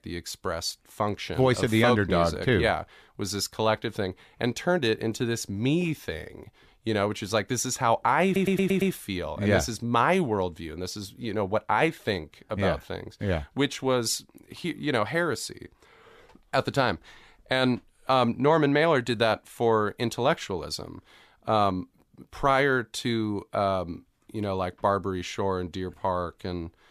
the expressed function Voice of, of the folk underdog music too. Yeah, was this collective thing and turned it into this me thing, you know, which is like this is how I feel and yeah. this is my worldview and this is you know what I think about yeah. things. Yeah. which was he- you know heresy. At the time, and um, Norman Mailer did that for intellectualism. Um, prior to um, you know, like Barbary Shore and Deer Park, and